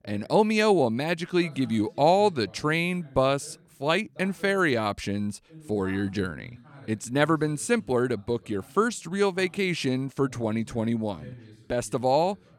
and Omeo will magically give you all the train, bus, flight, and ferry options for your journey. It's never been simpler to book your first real vacation for 2021. Best of all,